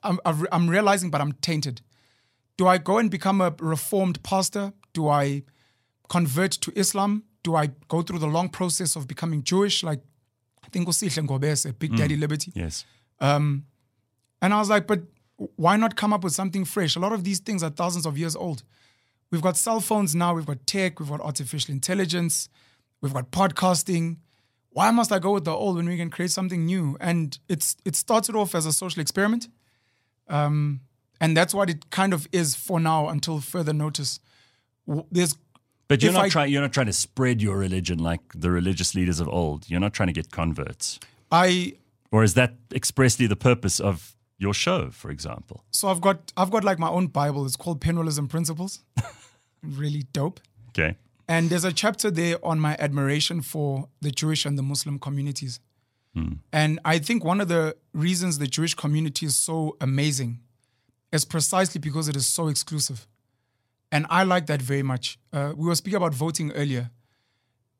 I'm realizing, but I'm tainted. Do I go and become a reformed pastor? Do I? Convert to Islam? Do I go through the long process of becoming Jewish? Like, I think we'll see, a like, Big Daddy mm, Liberty. Yes. Um, and I was like, but why not come up with something fresh? A lot of these things are thousands of years old. We've got cell phones now, we've got tech, we've got artificial intelligence, we've got podcasting. Why must I go with the old when we can create something new? And it's it started off as a social experiment. Um, and that's what it kind of is for now until further notice. There's but you're not, I, trying, you're not trying to spread your religion like the religious leaders of old. You're not trying to get converts. I Or is that expressly the purpose of your show, for example? So I've got, I've got like my own Bible. It's called Penoralism Principles.": Really dope. Okay. And there's a chapter there on my admiration for the Jewish and the Muslim communities. Hmm. And I think one of the reasons the Jewish community is so amazing is precisely because it is so exclusive. And I like that very much. Uh, we were speaking about voting earlier.